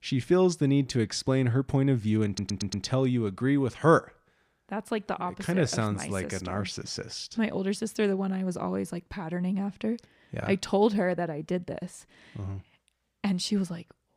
She feels the need to explain her point of view until you agree with her. That's like the opposite of my sister. It kind of sounds like sister. a narcissist. My older sister, the one I was always like patterning after. Yeah. I told her that I did this, uh-huh. and she was like,